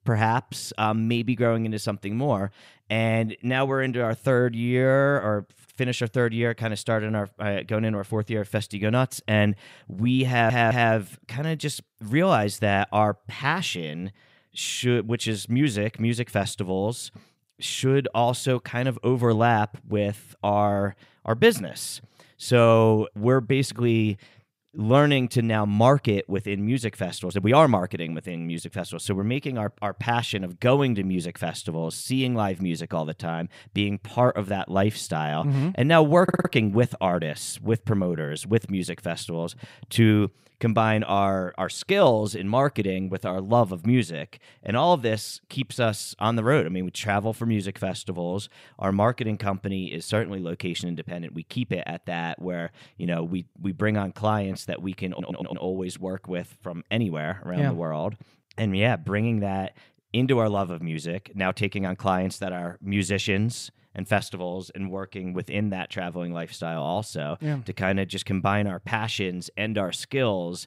perhaps, um, maybe growing into something more. And now we're into our third year, or finish our third year, kind of starting our uh, going into our fourth year of FestiGo Nuts, and we have kind of just realized that our passion, should which is music, music festivals, should also kind of overlap with our our business. So we're basically learning to now market within music festivals that we are marketing within music festivals so we're making our, our passion of going to music festivals seeing live music all the time being part of that lifestyle mm-hmm. and now working with artists with promoters with music festivals to combine our our skills in marketing with our love of music and all of this keeps us on the road. I mean we travel for music festivals. Our marketing company is certainly location independent. We keep it at that where, you know, we we bring on clients that we can always work with from anywhere around yeah. the world. And yeah, bringing that into our love of music, now taking on clients that are musicians. And festivals and working within that traveling lifestyle also yeah. to kind of just combine our passions and our skills